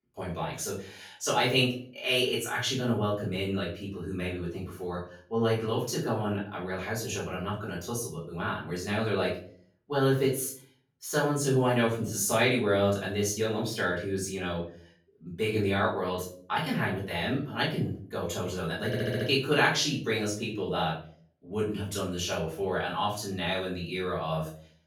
point blank. So, so I think a it's actually going to welcome in like people who maybe would think before, well, I'd love to go on a Real house show, but I'm not going to tussle with Luann. Whereas now they're like, well, if it's someone so who I know from the society world and this young upstart who's you know big in the art world, I can hang with them and I can go toe to toe them. Like it could actually bring us people that wouldn't have done the show before. And often now in the era of